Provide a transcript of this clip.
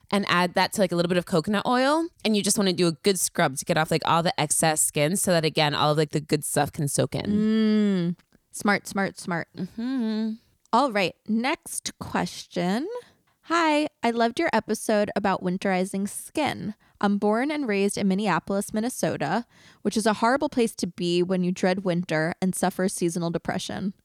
and add that to like a little bit of coconut oil. And you just want to do a good scrub to get off like all the excess skin so that again, all of like the good stuff can soak in. Mm. Smart, smart, smart. Mm-hmm. All right, next question. Hi, I loved your episode about winterizing skin. I'm born and raised in Minneapolis, Minnesota, which is a horrible place to be when you dread winter and suffer seasonal depression.